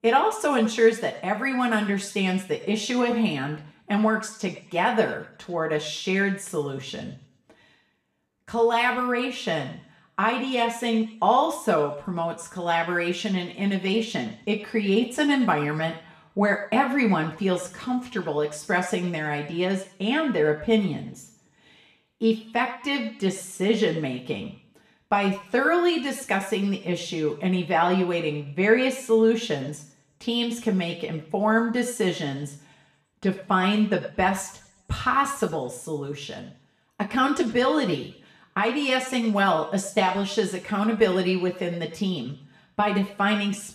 It also ensures that everyone understands the issue at hand. And works together toward a shared solution. Collaboration. IDSing also promotes collaboration and innovation. It creates an environment where everyone feels comfortable expressing their ideas and their opinions. Effective decision making. By thoroughly discussing the issue and evaluating various solutions, teams can make informed decisions. To find the best possible solution. Accountability. IDSing well establishes accountability within the team. By defining